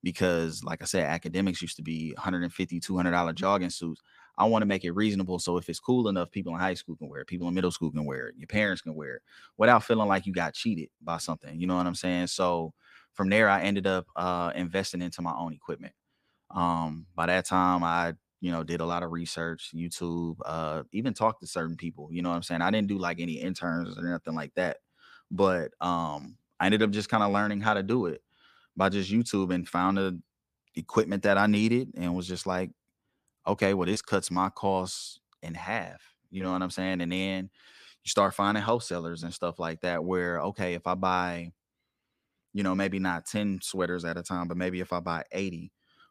because like I said academics used to be 150 $200 jogging suits. I want to make it reasonable, so if it's cool enough, people in high school can wear it, people in middle school can wear it, your parents can wear it without feeling like you got cheated by something. You know what I'm saying? So, from there, I ended up uh, investing into my own equipment. Um, by that time, I, you know, did a lot of research, YouTube, uh, even talked to certain people. You know what I'm saying? I didn't do like any interns or nothing like that, but um, I ended up just kind of learning how to do it by just YouTube and found the equipment that I needed and was just like. Okay, well, this cuts my costs in half. You know what I'm saying? And then you start finding wholesalers and stuff like that where, okay, if I buy, you know, maybe not 10 sweaters at a time, but maybe if I buy 80